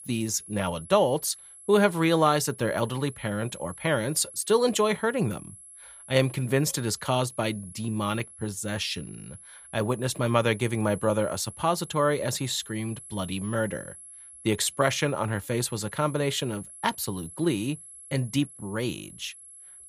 these now adults who have realized that their elderly parent or parents still enjoy hurting them? I am convinced it is caused by demonic possession. I witnessed my mother giving my brother a suppository as he screamed bloody murder. The expression on her face was a combination of absolute glee and deep rage.